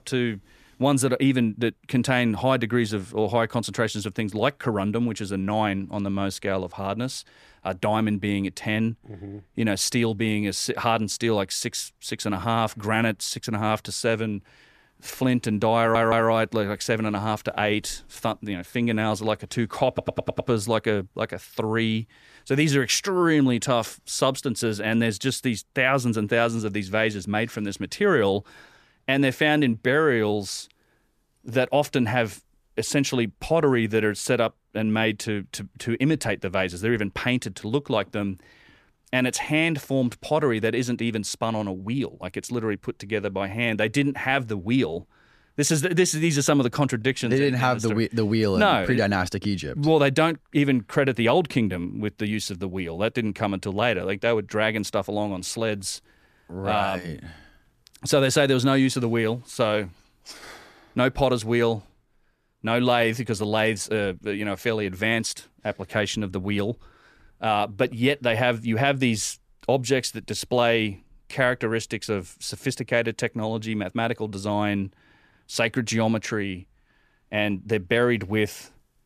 to ones that are even that contain high degrees of or high concentrations of things like corundum, which is a nine on the Mohs scale of hardness, a diamond being a ten, mm-hmm. you know, steel being a hardened steel like six six and a half, granite six and a half to seven. Flint and diorite, like like seven and a half to eight. You know, fingernails are like a two coppers, like a like a three. So these are extremely tough substances, and there's just these thousands and thousands of these vases made from this material, and they're found in burials that often have essentially pottery that are set up and made to to to imitate the vases. They're even painted to look like them, and it's hand formed pottery that isn't even spun on a wheel. Like it's literally put together by hand. They didn't have the wheel. This is, this is, these are some of the contradictions. They didn't in have the, we, the wheel no. in pre-dynastic Egypt. Well, they don't even credit the Old Kingdom with the use of the wheel. That didn't come until later. Like they were dragging stuff along on sleds, right? Um, so they say there was no use of the wheel. So no potter's wheel, no lathe, because the lathes are you know a fairly advanced application of the wheel. Uh, but yet they have you have these objects that display characteristics of sophisticated technology, mathematical design. Sacred geometry, and they're buried with